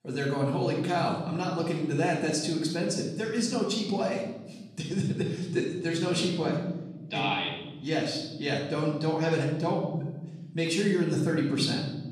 or they're going holy cow i'm not looking into that that's too expensive there is no cheap way there's no yeah. cheap way die it, yes yeah don't don't have it don't make sure you're in the